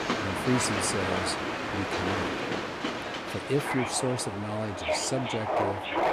And Friesen says, You cannot. For if your source of knowledge is subjective,